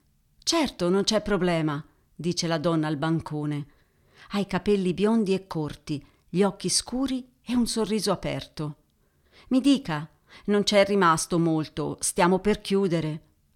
certo, non c'è problema dice la donna al bancone ha i capelli biondi e corti gli occhi scuri e un sorriso aperto mi dica non c'è rimasto molto stiamo per chiudere